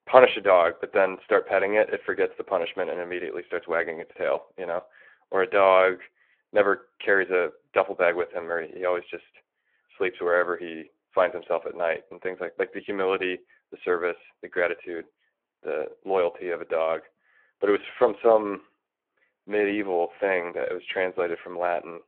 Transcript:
punish a dog but then start petting it, it forgets the punishment and immediately starts wagging its tail, you know Or a dog never carries a duffel bag with him or he always just sleeps wherever he finds himself at night and things like like the humility, the service, the gratitude, the loyalty of a dog. But it was from some medieval thing that it was translated from Latin.